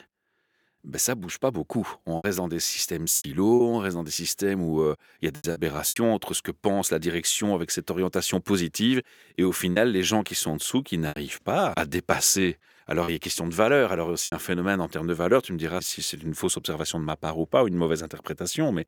ben ça bouge pas beaucoup. On reste dans des systèmes silos, on reste dans des systèmes où il euh, y a des aberrations entre ce que pense la direction avec cette orientation positive, et au final, les gens qui sont en dessous, qui n'arrivent pas à dépasser. Alors il y a question de valeur, alors aussi un phénomène en termes de valeur, tu me diras si c'est une fausse observation de ma part ou pas, ou une mauvaise interprétation, mais